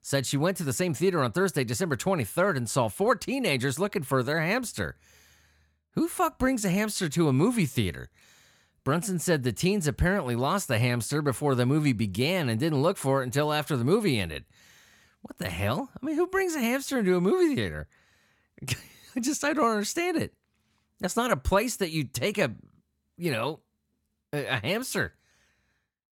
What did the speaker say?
said she went to the same theater on Thursday, December 23rd and saw four teenagers looking for their hamster. Who fuck brings a hamster to a movie theater? Brunson said the teens apparently lost the hamster before the movie began and didn't look for it until after the movie ended. What the hell? I mean, who brings a hamster into a movie theater? I Just I don't understand it. That's not a place that you take a, you know, a, a hamster.